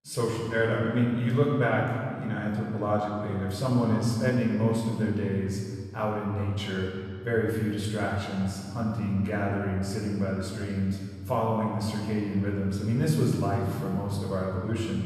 social paradigm i mean you look back you know anthropologically and if someone is spending most of their days out in nature very few distractions hunting gathering sitting by the streams following the circadian rhythms i mean this was life for most of our evolution